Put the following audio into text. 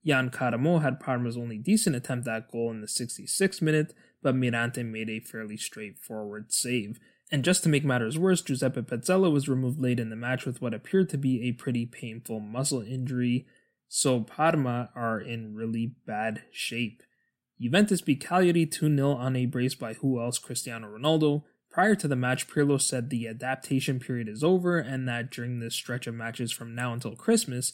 Jan Karamo had Parma's only decent attempt at goal in the 66th minute, but Mirante made a fairly straightforward save. And just to make matters worse, Giuseppe Pezzella was removed late in the match with what appeared to be a pretty painful muscle injury. So Parma are in really bad shape. Juventus beat Cagliari 2-0 on a brace by who else Cristiano Ronaldo. Prior to the match Pirlo said the adaptation period is over and that during this stretch of matches from now until Christmas